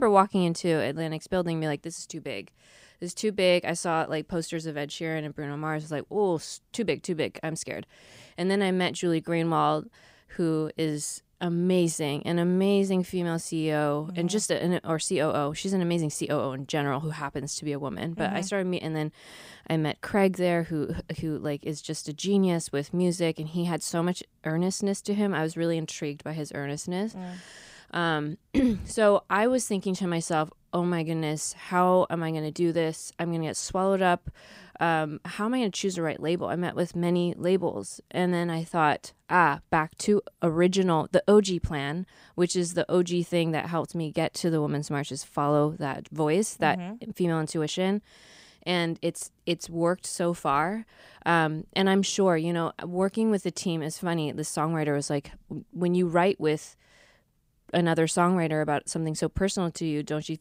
walking into atlantic's building be like this is too big this is too big i saw like posters of ed sheeran and bruno mars I was like ooh it's too big too big i'm scared and then i met julie greenwald who is Amazing, an amazing female CEO yeah. and just a, an or C O O. She's an amazing COO in general who happens to be a woman. But mm-hmm. I started meeting and then I met Craig there who who like is just a genius with music and he had so much earnestness to him. I was really intrigued by his earnestness. Yeah. Um so I was thinking to myself, Oh my goodness, how am I gonna do this? I'm gonna get swallowed up. Um, how am I gonna choose the right label? I met with many labels, and then I thought, ah, back to original, the OG plan, which is the OG thing that helped me get to the women's marches. Follow that voice, that mm-hmm. female intuition, and it's it's worked so far. Um, and I'm sure, you know, working with the team is funny. The songwriter was like, when you write with. Another songwriter about something so personal to you, don't you